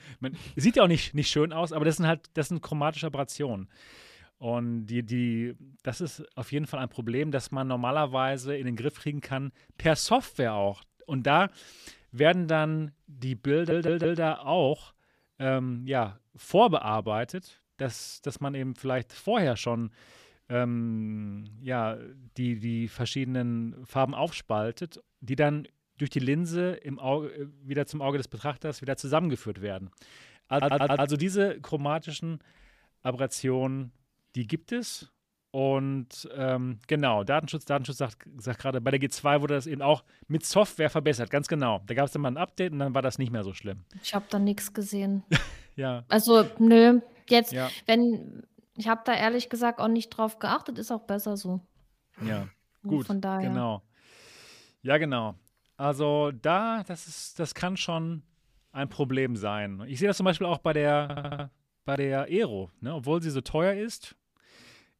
Man sieht ja auch nicht, nicht schön aus, aber das sind halt, das sind chromatische Operationen. Und die, die, das ist auf jeden Fall ein Problem, das man normalerweise in den Griff kriegen kann, per Software auch. Und da werden dann die Bilder auch, ähm, ja, vorbearbeitet, dass, dass man eben vielleicht vorher schon, ähm, ja, die, die verschiedenen Farben aufspaltet, die dann durch die Linse im Auge, wieder zum Auge des Betrachters wieder zusammengeführt werden. Also diese chromatischen Aberrationen, die gibt es und ähm, genau, Datenschutz, Datenschutz, sagt gerade bei der G2 wurde das eben auch mit Software verbessert, ganz genau. Da gab es dann mal ein Update und dann war das nicht mehr so schlimm. Ich habe da nichts gesehen. ja. Also, nö. Jetzt, ja. wenn... Ich habe da ehrlich gesagt auch nicht drauf geachtet, ist auch besser so. Ja, Und gut, von daher. genau. Ja, genau. Also da, das ist, das kann schon ein Problem sein. Ich sehe das zum Beispiel auch bei der, bei der Aero. Ne? Obwohl sie so teuer ist,